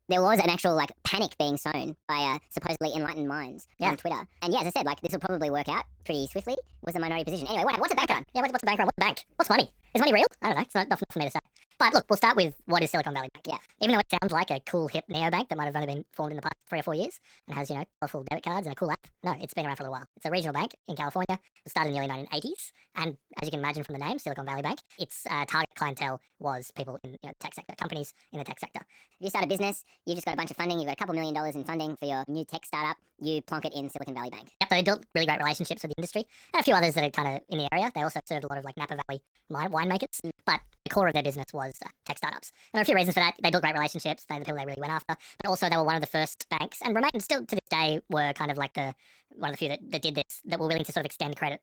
there was an actual like panic being sown by uh, supposedly enlightened minds yeah. on Twitter. And yeah, as I said, like this will probably work out pretty swiftly was the minority position. Anyway, what happened? What's a bank okay. run? Yeah, what's a bank run? What's a bank? What's money? Is money real? I don't know. It's not not for, not for me to say. But look, we'll start with what is Silicon Valley Bank. Yeah. Even though it sounds like a cool hip neo bank that might have only been formed in the past three or four years and has, you know, colorful debit cards and a cool app, no, it's been around for a little while. It's a regional bank in California. It was started in the early 1980s and as you can imagine from the name, Silicon Valley Bank, its uh, target clientele was people in you know the tech sector, companies in the tech sector. If you start a business, you've just got a bunch of funding. You've got a couple million dollars in funding for your new tech startup. You plonk it in Silicon Valley Bank. Yep, so they built really great relationships with the industry and a few others that are kind of in the area. They also served a lot of like Napa Valley mine, winemakers, mm. but the core of their business was. Uh, Tech startups, and there are a few reasons for that. They built great relationships. They are the people they really went after, but also they were one of the first banks, and remain and still to this day were kind of like the one of the few that that did this that were willing to sort of extend credit